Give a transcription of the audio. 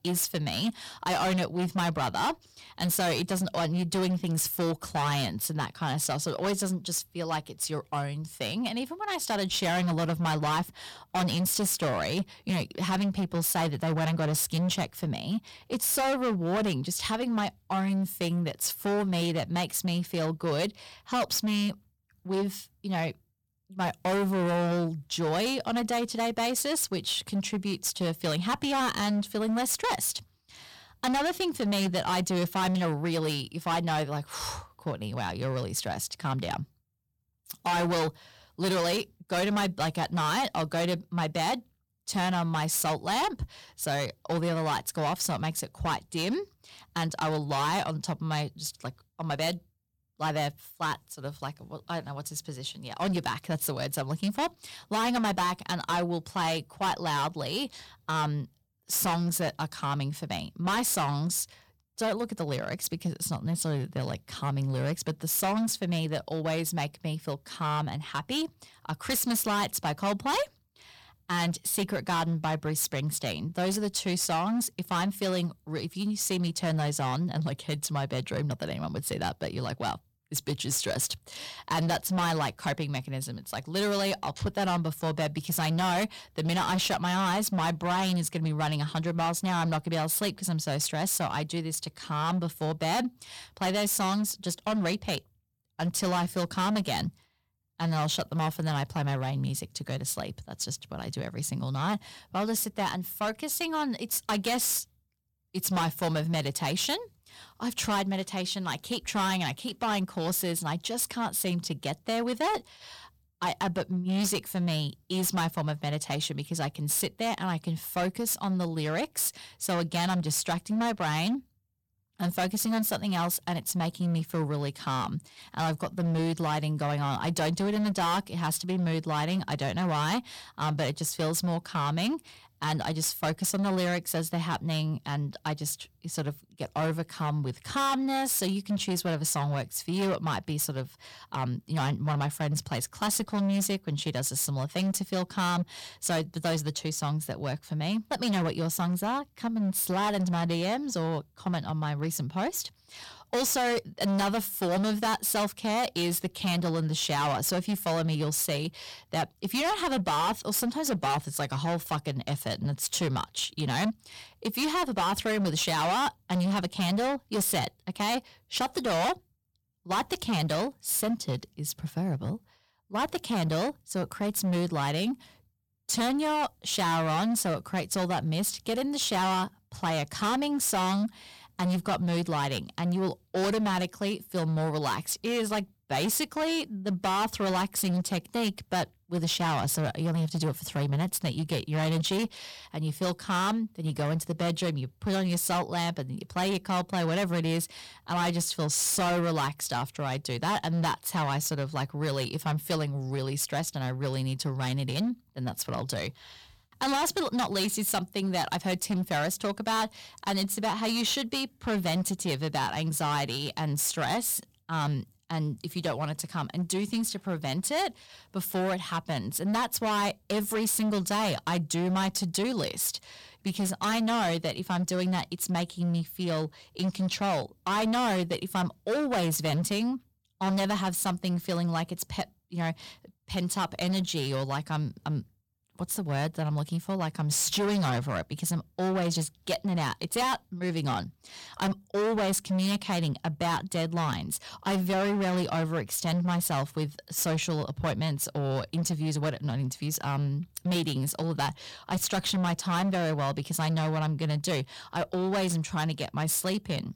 is for me i own it with my brother and so it doesn't when you're doing things for clients and that kind of stuff so it always doesn't just feel like it's your own thing and even when i started sharing a lot of my life on insta story you know having people say that they went and got a skin check for me it's so rewarding just having my own thing that's for me that makes me feel good helps me with you know my overall joy on a day-to-day basis which contributes to feeling happier and feeling less stressed another thing for me that i do if i'm in a really if i know like courtney wow you're really stressed calm down i will literally go to my like at night i'll go to my bed turn on my salt lamp so all the other lights go off so it makes it quite dim and i will lie on top of my just like on my bed lie there flat sort of like i don't know what's his position yeah on your back that's the words i'm looking for lying on my back and i will play quite loudly um songs that are calming for me my songs don't look at the lyrics because it's not necessarily that they're like calming lyrics but the songs for me that always make me feel calm and happy are christmas lights by coldplay and secret garden by bruce springsteen those are the two songs if i'm feeling re- if you see me turn those on and like head to my bedroom not that anyone would see that but you're like wow this bitch is stressed and that's my like coping mechanism it's like literally i'll put that on before bed because i know the minute i shut my eyes my brain is going to be running 100 miles an hour i'm not going to be able to sleep because i'm so stressed so i do this to calm before bed play those songs just on repeat until i feel calm again and then i'll shut them off and then i play my rain music to go to sleep that's just what i do every single night but i'll just sit there and focusing on it's i guess it's my form of meditation i've tried meditation i keep trying and i keep buying courses and i just can't seem to get there with it I, uh, but music for me is my form of meditation because i can sit there and i can focus on the lyrics so again i'm distracting my brain I'm focusing on something else and it's making me feel really calm. And I've got the mood lighting going on. I don't do it in the dark. It has to be mood lighting. I don't know why, Um, but it just feels more calming. And I just focus on the lyrics as they're happening and I just. You sort of get overcome with calmness, so you can choose whatever song works for you. It might be sort of, um, you know, one of my friends plays classical music when she does a similar thing to feel calm. So those are the two songs that work for me. Let me know what your songs are. Come and slide into my DMs or comment on my recent post. Also, another form of that self care is the candle in the shower. So if you follow me, you'll see that if you don't have a bath, or sometimes a bath is like a whole fucking effort and it's too much, you know. If you have a bathroom with a shower and you have a candle, you're set, okay? Shut the door, light the candle, scented is preferable. Light the candle so it creates mood lighting. Turn your shower on so it creates all that mist. Get in the shower, play a calming song, and you've got mood lighting and you will automatically feel more relaxed. It is like basically the bath relaxing technique, but with a shower. So you only have to do it for three minutes, and that you get your energy and you feel calm. Then you go into the bedroom, you put on your salt lamp, and you play your cold play, whatever it is. And I just feel so relaxed after I do that. And that's how I sort of like really, if I'm feeling really stressed and I really need to rein it in, then that's what I'll do. And last but not least is something that I've heard Tim Ferriss talk about, and it's about how you should be preventative about anxiety and stress. Um, and if you don't want it to come and do things to prevent it before it happens and that's why every single day i do my to do list because i know that if i'm doing that it's making me feel in control i know that if i'm always venting i'll never have something feeling like it's pe- you know pent up energy or like i'm I'm what's the word that i'm looking for like i'm stewing over it because i'm always just getting it out it's out moving on i'm always communicating about deadlines i very rarely overextend myself with social appointments or interviews or what not interviews um, meetings all of that i structure my time very well because i know what i'm going to do i always am trying to get my sleep in